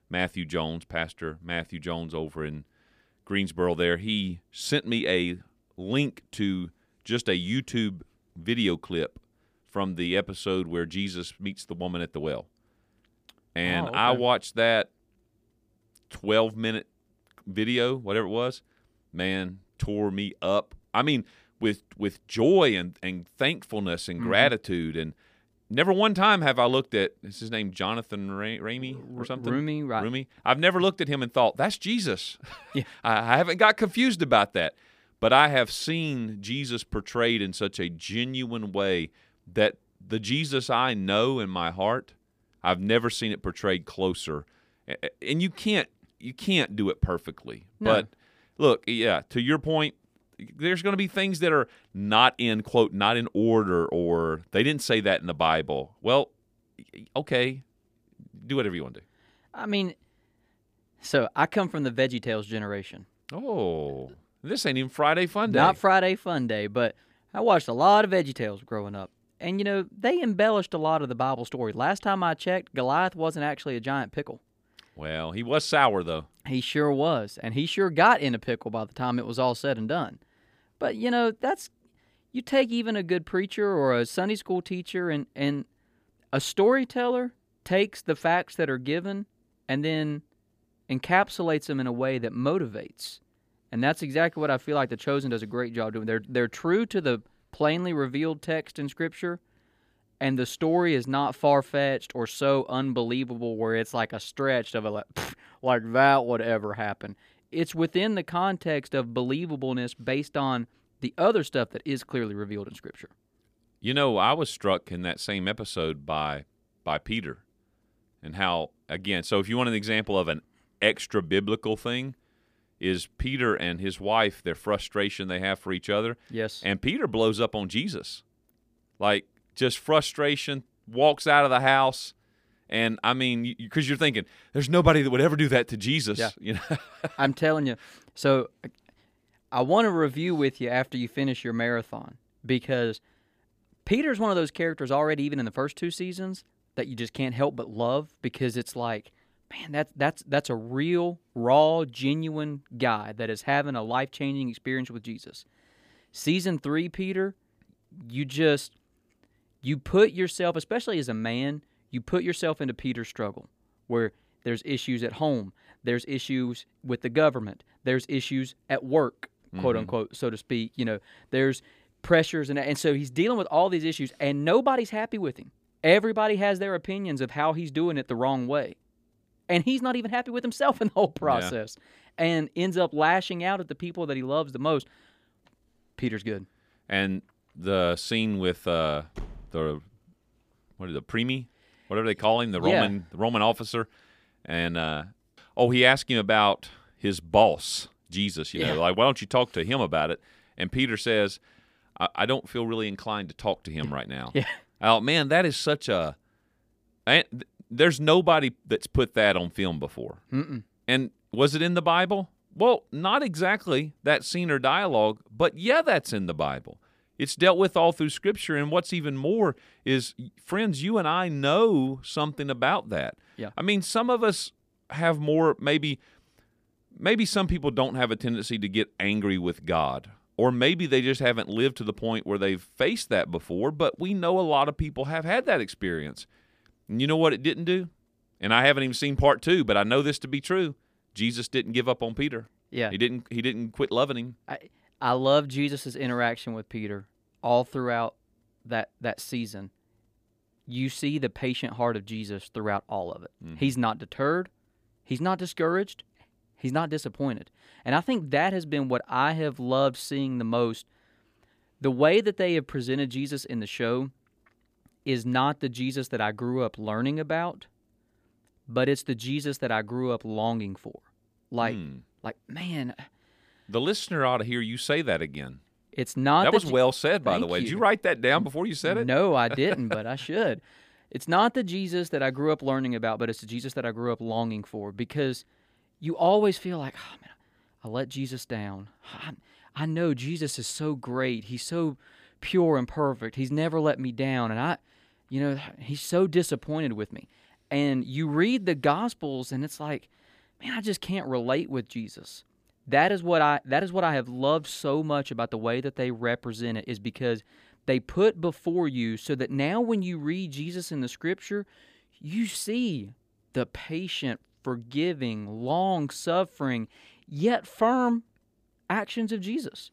Matthew Jones, Pastor Matthew Jones over in Greensboro there. He sent me a link to just a YouTube video clip from the episode where Jesus meets the woman at the well. And oh, okay. I watched that. 12 minute video, whatever it was, man, tore me up. I mean, with with joy and and thankfulness and mm-hmm. gratitude. And never one time have I looked at, is his name Jonathan Ra- Ramey or something? R- Rumi, right. Rumi. I've never looked at him and thought, that's Jesus. yeah. I haven't got confused about that. But I have seen Jesus portrayed in such a genuine way that the Jesus I know in my heart, I've never seen it portrayed closer. And you can't. You can't do it perfectly. No. But look, yeah, to your point, there's going to be things that are not in, quote, not in order, or they didn't say that in the Bible. Well, okay. Do whatever you want to do. I mean, so I come from the VeggieTales generation. Oh, this ain't even Friday Fun Day. Not Friday Fun Day, but I watched a lot of VeggieTales growing up. And, you know, they embellished a lot of the Bible story. Last time I checked, Goliath wasn't actually a giant pickle. Well, he was sour, though. He sure was, and he sure got in a pickle by the time it was all said and done. But you know, that's—you take even a good preacher or a Sunday school teacher, and and a storyteller takes the facts that are given and then encapsulates them in a way that motivates. And that's exactly what I feel like the chosen does a great job doing. They're they're true to the plainly revealed text in Scripture and the story is not far-fetched or so unbelievable where it's like a stretch of a like, pfft, like that would ever happen it's within the context of believableness based on the other stuff that is clearly revealed in scripture. you know i was struck in that same episode by by peter and how again so if you want an example of an extra biblical thing is peter and his wife their frustration they have for each other yes and peter blows up on jesus like. Just frustration walks out of the house, and I mean, because you, you're thinking, there's nobody that would ever do that to Jesus. Yeah, you know? I'm telling you. So, I, I want to review with you after you finish your marathon because Peter's one of those characters already, even in the first two seasons, that you just can't help but love because it's like, man, that's that's that's a real, raw, genuine guy that is having a life changing experience with Jesus. Season three, Peter, you just you put yourself, especially as a man, you put yourself into Peter's struggle, where there's issues at home, there's issues with the government, there's issues at work, mm-hmm. quote unquote, so to speak. You know, there's pressures and and so he's dealing with all these issues, and nobody's happy with him. Everybody has their opinions of how he's doing it the wrong way, and he's not even happy with himself in the whole process, yeah. and ends up lashing out at the people that he loves the most. Peter's good, and the scene with. Uh the what is it, the preemie? whatever they call him, the yeah. Roman, the Roman officer, and uh, oh, he asked him about his boss, Jesus. You yeah. know, like why don't you talk to him about it? And Peter says, I, I don't feel really inclined to talk to him right now. Yeah. Oh man, that is such a. There's nobody that's put that on film before. Mm-mm. And was it in the Bible? Well, not exactly that scene or dialogue, but yeah, that's in the Bible it's dealt with all through scripture and what's even more is friends you and i know something about that yeah. i mean some of us have more maybe maybe some people don't have a tendency to get angry with god or maybe they just haven't lived to the point where they've faced that before but we know a lot of people have had that experience and you know what it didn't do and i haven't even seen part two but i know this to be true jesus didn't give up on peter yeah he didn't he didn't quit loving him I, I love Jesus' interaction with Peter all throughout that that season. You see the patient heart of Jesus throughout all of it. Mm-hmm. He's not deterred, he's not discouraged, he's not disappointed. And I think that has been what I have loved seeing the most. The way that they have presented Jesus in the show is not the Jesus that I grew up learning about, but it's the Jesus that I grew up longing for. Like, mm. like, man the listener ought to hear you say that again it's not that the was Je- well said Thank by the way did you write that down before you said it no i didn't but i should it's not the jesus that i grew up learning about but it's the jesus that i grew up longing for because you always feel like oh, man, i let jesus down I, I know jesus is so great he's so pure and perfect he's never let me down and i you know he's so disappointed with me and you read the gospels and it's like man i just can't relate with jesus that is, what I, that is what I have loved so much about the way that they represent it, is because they put before you so that now when you read Jesus in the scripture, you see the patient, forgiving, long suffering, yet firm actions of Jesus.